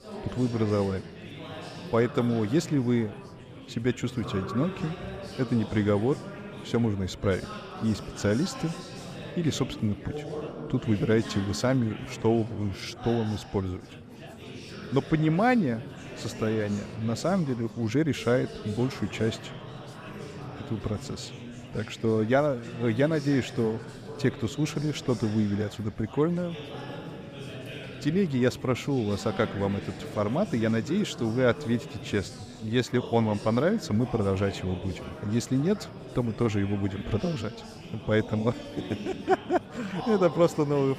Тут выбор за вами. Поэтому, если вы себя чувствуете одиноким, это не приговор, все можно исправить. Есть специалисты или собственный путь. Тут выбираете вы сами, что, что вам использовать. Но понимание состояния на самом деле уже решает большую часть этого процесса. Так что я, я надеюсь, что те, кто слушали, что-то выявили отсюда прикольное. В телеге я спрошу у вас, а как вам этот формат, и я надеюсь, что вы ответите честно. Если он вам понравится, мы продолжать его будем. А если нет, то мы тоже его будем продолжать. Поэтому это просто новый